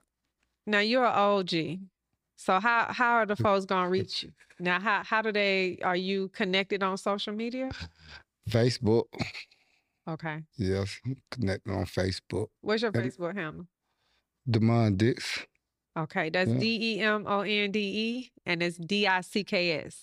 now you're an OG. So how how are the folks gonna reach you now? How how do they are you connected on social media? Facebook. Okay. Yes, connect on Facebook. What's your Facebook handle? Demondix. Dix. Okay, that's D E M O N D E, and it's D I C K S,